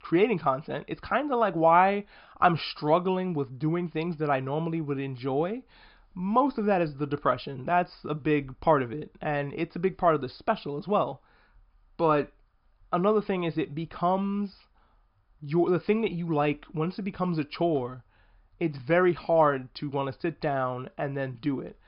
creating content, it's kind of like why I'm struggling with doing things that I normally would enjoy. Most of that is the depression. That's a big part of it and it's a big part of the special as well. But another thing is it becomes your the thing that you like once it becomes a chore, it's very hard to want to sit down and then do it.